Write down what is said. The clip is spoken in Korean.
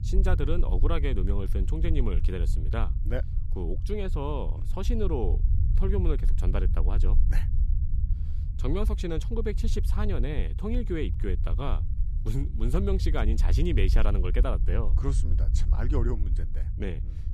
신자들은 억울하게 누명을 쓴 총재님을 기다렸습니다. 네. 그 옥중에서 음. 서신으로 설교문을 계속 전달했다고 하죠. 네. 정명석 씨는 1974년에 통일교회 입교했다가 문, 선명 씨가 아닌 자신이 메시아라는 걸 깨달았대요. 그렇습니다. 참 알기 어려운 문제인데. 네. 음.